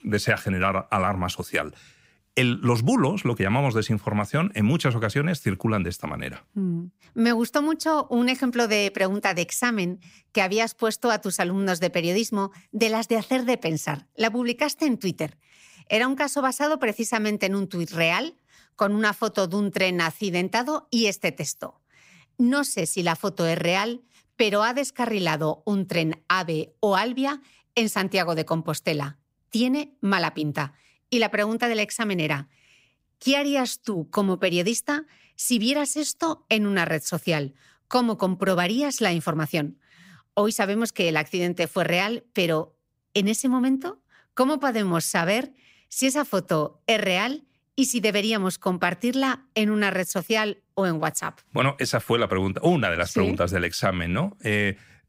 desea generar alarma social? El, los bulos, lo que llamamos desinformación, en muchas ocasiones circulan de esta manera. Mm. Me gustó mucho un ejemplo de pregunta de examen que habías puesto a tus alumnos de periodismo, de las de hacer de pensar. La publicaste en Twitter. Era un caso basado precisamente en un tuit real, con una foto de un tren accidentado y este texto. No sé si la foto es real, pero ha descarrilado un tren AVE o Albia en Santiago de Compostela. Tiene mala pinta. Y la pregunta del examen era: ¿Qué harías tú como periodista si vieras esto en una red social? ¿Cómo comprobarías la información? Hoy sabemos que el accidente fue real, pero en ese momento, ¿cómo podemos saber si esa foto es real y si deberíamos compartirla en una red social o en WhatsApp? Bueno, esa fue la pregunta, una de las ¿Sí? preguntas del examen, ¿no? Eh,